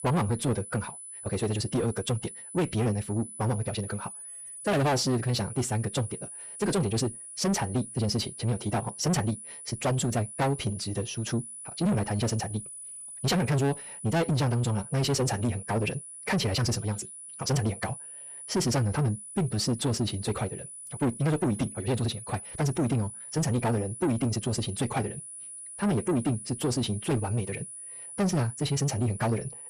往往会做得更好。OK，所以这就是第二个重点：为别人来服务，往往会表现得更好。再来的话是分享第三个重点了，这个重点就是生产力这件事情。前面有提到哈，生产力是专注在高品质的输出。好，今天我们来谈一下生产力。你想想看说，说你在印象当中啊，那一些生产力很高的人，看起来像是什么样子？好，生产力很高。事实上呢，他们并不是做事情最快的人啊，不，应该说不一定啊。有些人做事情很快，但是不一定哦。生产力高的人不一定是做事情最快的人，他们也不一定是做事情最完美的人。但是啊，这些生产力很高的人。